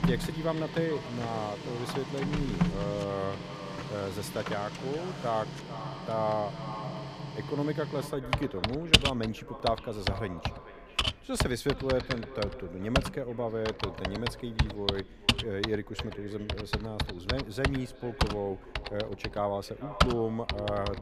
Jak se dívám na ty na to vysvětlení e, ze Staťáku, tak ta ekonomika klesla díky tomu, že byla menší poptávka ze zahraničí. To se vysvětluje, ten to, to, to německé obavy, ten, ten německý vývoj, e, i když jsme 17 zem, zemí spolkovou, e, očekával se útlum, e,